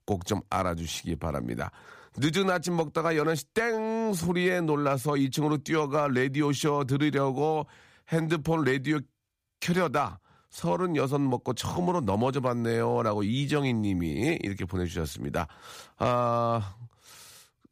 알아주시기 바랍니다. 늦은 아침 먹다가 11시 땡 소리에 놀라서 2층으로 뛰어가 라디오 쇼 들으려고 핸드폰 라디오 켜려다 36 먹고 처음으로 넘어져봤네요라고 이정희님이 이렇게 보내주셨습니다.